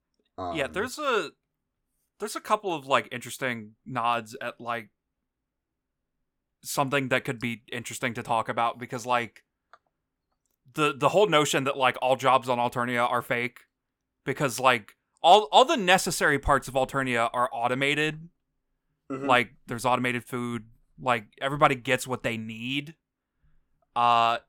Um, yeah. There's a, there's a couple of like interesting nods at like something that could be interesting to talk about because like the, the whole notion that like all jobs on Alternia are fake because like all, all the necessary parts of Alternia are automated. Mm-hmm. Like there's automated food like everybody gets what they need uh